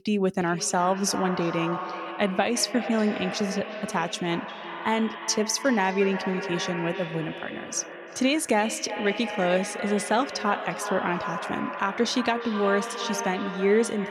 within ourselves when dating, advice for healing anxious attachment, and tips for navigating communication with avoidant partners. Today's guest, Ricky Close, is a self taught expert on attachment. After she got divorced, she spent years in